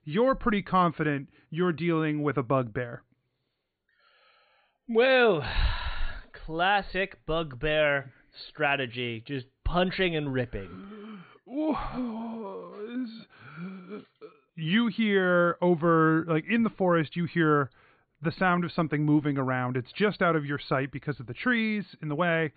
you're pretty confident you're dealing with a bugbear well classic bugbear strategy just punching and ripping Ooh, you hear over like in the forest you hear the sound of something moving around it's just out of your sight because of the trees in the way uh,